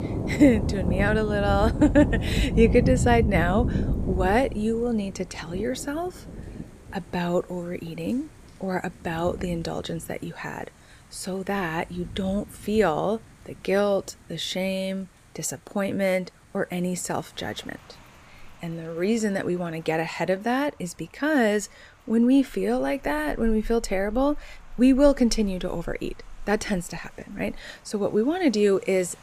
doing me out a little. you could decide now what you will need to tell yourself about overeating or about the indulgence that you had so that you don't feel the guilt, the shame, disappointment, or any self judgment. And the reason that we want to get ahead of that is because when we feel like that when we feel terrible we will continue to overeat that tends to happen right so what we want to do is